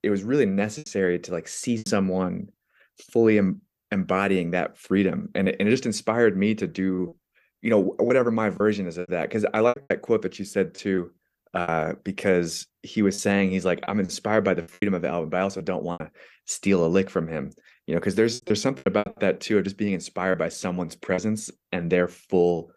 it was really necessary to like see someone fully Embodying that freedom, and it, and it just inspired me to do, you know, whatever my version is of that. Because I like that quote that you said too, uh, because he was saying he's like, I'm inspired by the freedom of the album, but I also don't want to steal a lick from him, you know. Because there's there's something about that too of just being inspired by someone's presence and their full